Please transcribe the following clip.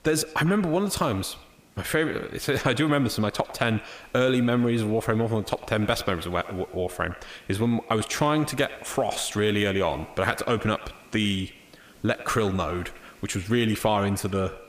there's i remember one of the times my favorite—I do remember this in my top ten early memories of Warframe, more than the top ten best memories of Warframe—is when I was trying to get Frost really early on, but I had to open up the Let Krill node, which was really far into the